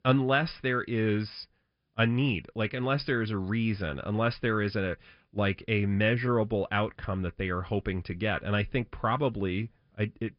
unless there is a need like unless there is a reason unless there is a like a measurable outcome that they are hoping to get and i think probably i it